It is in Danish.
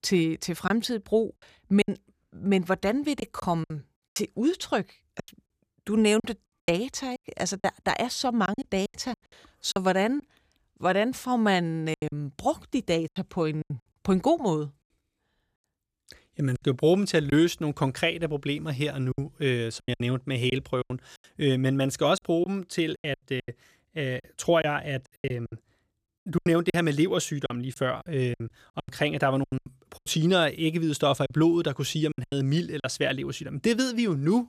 til til brug. Men, men hvordan vil det komme til udtryk? Altså, du nævnte data, ikke? Altså der, der er så mange data, så hvordan Hvordan får man øh, brugt de data på en, på en god måde? Jamen man skal jo bruge dem til at løse nogle konkrete problemer her og nu, øh, som jeg nævnte med prøven. Øh, men man skal også bruge dem til, at øh, øh, tror jeg, at øh, du nævnte det her med leversygdom lige før, øh, omkring at der var nogle proteiner og stoffer i blodet, der kunne sige, at man havde mild eller svær leversygdom. det ved vi jo nu,